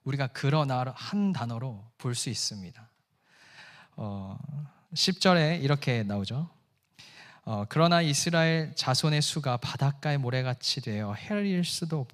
우리가 그러한 단어로 볼수 있습니다. 어, 10절에 이렇게 나오죠. 그러나 이스라엘 자손의 수가 바닷가의 모래같이 되어 헤어릴 수도